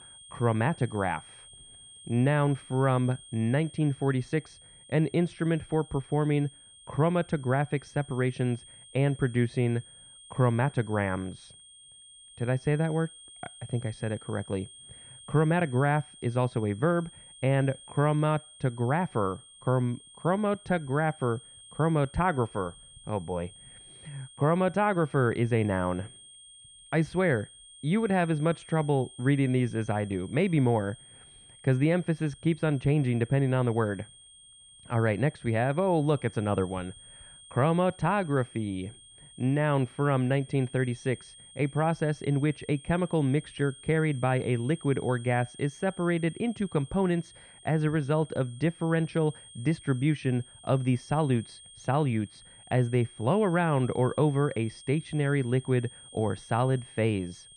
chromatograph. Noun from 1946, an instrument for performing chromatographic separations and producing. Chromatograms. Did I say that word? I think I said it correctly. Chromatograph is also a verb, and chromatographer. Chrom- chromatographer. Chromatographer. Oh boy. Chromatographer is a noun. I swear, you would have as much trouble reading these as I do. Maybe more, because the emphasis keeps on changing depending on the word. All right, next we have. Oh, look, it's another one. Chromatography noun from 1936 a process in which a chemical mixture carried by a liquid or gas is separated into components as a result of differential distribution of the solutes solutes as they flow around or over a stationary liquid or solid phase